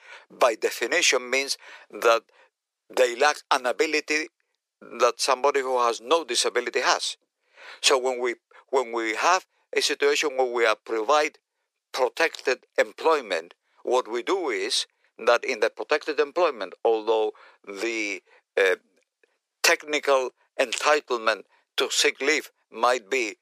by definition means that they lack an ability that somebody who has no disability has. So, when we when we have a situation where we are provide protected employment, what we do is that in the protected employment, although the uh, technical entitlement to sick leave might be